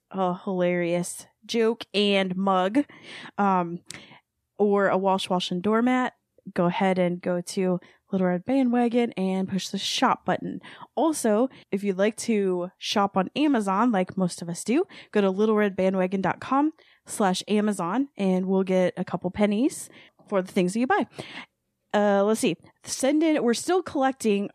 a hilarious joke and mug, um, or a wash wash and doormat, go ahead and go to Little Red bandwagon and push the shop button. Also, if you'd like to shop on Amazon, like most of us do, go to littleredbandwagon.com/slash Amazon and we'll get a couple pennies for the things that you buy. Uh, let's see. Send in, we're still collecting